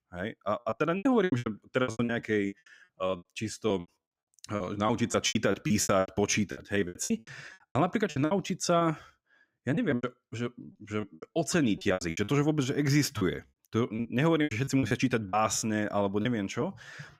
Hej? A, a teda nehovorím, že teraz o nejakej čisto naučiť sa čítať, písať, počítať, hej, veci, ale napríklad, že naučiť sa, ja neviem, že, že, že, že oceniť jazyk, že to, že vôbec že existuje, tu nehovorím, že všetci musia čítať básne alebo neviem čo,